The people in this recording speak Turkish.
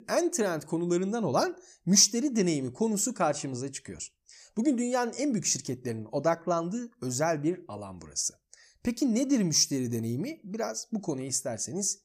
en trend konularından olan müşteri deneyimi konusu karşımıza çıkıyor. Bugün dünyanın en büyük şirketlerinin odaklandığı özel bir alan burası. Peki nedir müşteri deneyimi? Biraz bu konuya isterseniz